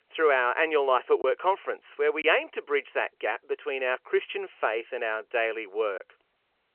through our annual life at work conference where we aim to bridge that gap between our christian faith and our daily work